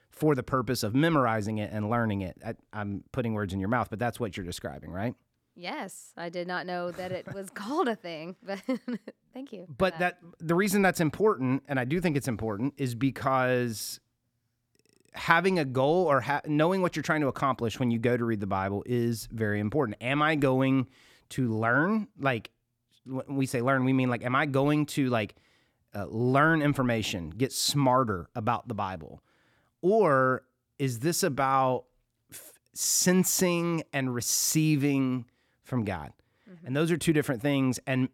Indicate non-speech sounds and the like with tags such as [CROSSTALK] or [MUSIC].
for the purpose of memorizing it and learning it I, i'm putting words in your mouth but that's what you're describing right yes i did not know that it was called a thing but [LAUGHS] thank you but that. that the reason that's important and i do think it's important is because having a goal or ha- knowing what you're trying to accomplish when you go to read the Bible is very important. Am I going to learn like when we say learn we mean like am I going to like uh, learn information, get smarter about the Bible or is this about f- sensing and receiving from God mm-hmm. and those are two different things and